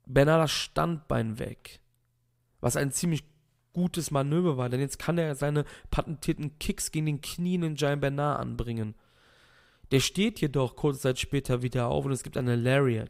Bernard Standbein weg. Was ein ziemlich gutes Manöver war, denn jetzt kann er seine patentierten Kicks gegen den Knien in Jain Bernard anbringen. Der steht jedoch kurzzeit Zeit später wieder auf und es gibt eine